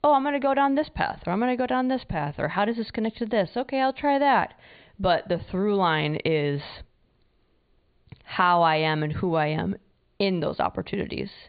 Oh, I'm gonna go down this path, or I'm gonna go down this path, or how does this connect to this? Okay, I'll try that. But the through line is how I am and who I am in those opportunities.